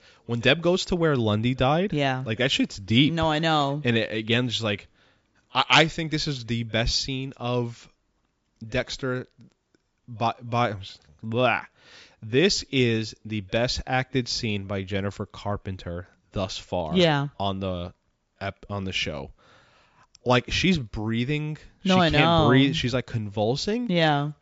when Deb goes to where Lundy died, yeah, like that shit's deep. No, I know. And it, again, just like I, I think this is the best scene of Dexter, by by. Blah. This is the best acted scene by Jennifer Carpenter thus far. Yeah. on the at, on the show, like she's breathing. No, she I can't know. Breathe. She's like convulsing. Yeah,